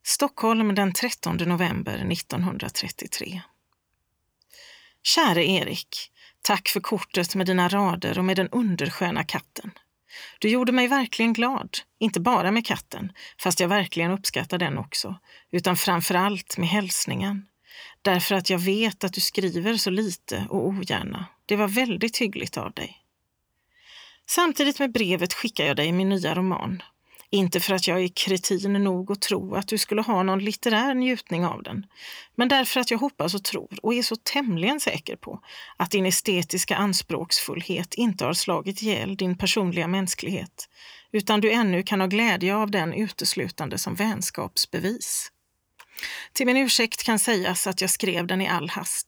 Stockholm den 13 november 1933. Käre Erik, tack för kortet med dina rader och med den undersköna katten. Du gjorde mig verkligen glad, inte bara med katten, fast jag verkligen uppskattar den också, utan framför allt med hälsningen. Därför att jag vet att du skriver så lite och ogärna. Det var väldigt hyggligt av dig. Samtidigt med brevet skickar jag dig min nya roman. Inte för att jag är kritin nog och tro att du skulle ha någon litterär njutning av den, men därför att jag hoppas och tror och är så tämligen säker på att din estetiska anspråksfullhet inte har slagit ihjäl din personliga mänsklighet, utan du ännu kan ha glädje av den uteslutande som vänskapsbevis. Till min ursäkt kan sägas att jag skrev den i all